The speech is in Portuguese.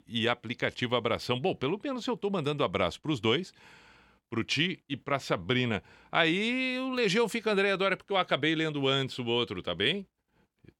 e aplicativo Abração. Bom, pelo menos eu estou mandando abraço para os dois. Pro Ti e pra Sabrina. Aí o Legião fica Andréia Dória, porque eu acabei lendo antes o outro, tá bem?